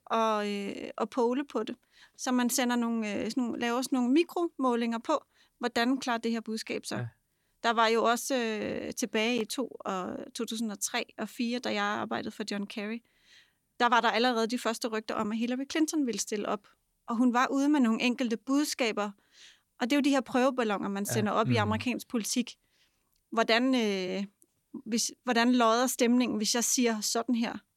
øh, at pole på det. Så man sender nogle, øh, sådan nogle, laver sådan nogle mikromålinger på, hvordan klar det her budskab så. Ja. Der var jo også øh, tilbage i to, og 2003 og 4, da jeg arbejdede for John Kerry, der var der allerede de første rygter om, at Hillary Clinton ville stille op. Og hun var ude med nogle enkelte budskaber, og det er jo de her prøveballoner, man sender ja. op mm. i amerikansk politik hvordan øh, hvis, hvordan stemningen hvis jeg siger sådan her